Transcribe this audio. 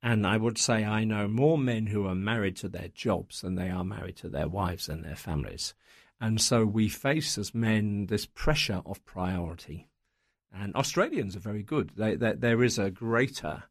And I would say I know more men who are married to their jobs than they are married to their wives and their families. And so we face as men this pressure of priority. And Australians are very good. They, they, there is a greater